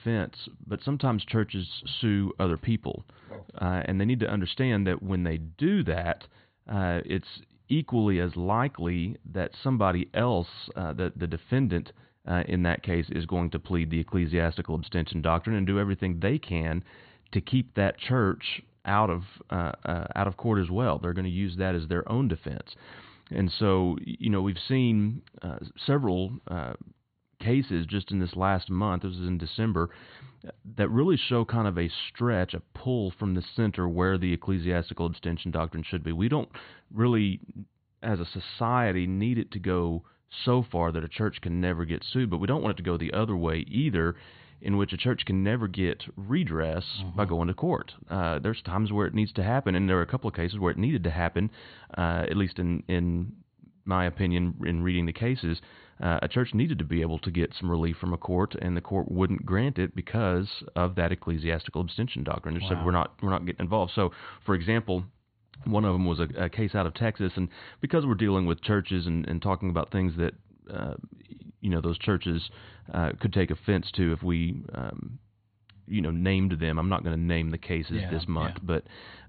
but sometimes churches sue other people uh, and they need to understand that when they do that uh, it's equally as likely that somebody else uh, that the defendant uh, in that case is going to plead the ecclesiastical abstention doctrine and do everything they can to keep that church out of uh, uh, out of court as well they're going to use that as their own defense and so you know we've seen uh, several uh, cases just in this last month this was in december that really show kind of a stretch a pull from the center where the ecclesiastical abstention doctrine should be we don't really as a society need it to go so far that a church can never get sued but we don't want it to go the other way either in which a church can never get redress mm-hmm. by going to court uh, there's times where it needs to happen and there are a couple of cases where it needed to happen uh, at least in, in my opinion in reading the cases, uh, a church needed to be able to get some relief from a court, and the court wouldn't grant it because of that ecclesiastical abstention doctrine. It just wow. said we're not we're not getting involved. So, for example, one of them was a, a case out of Texas, and because we're dealing with churches and, and talking about things that uh, you know those churches uh, could take offense to, if we. Um, you know, named them. I'm not going to name the cases yeah, this month, yeah. but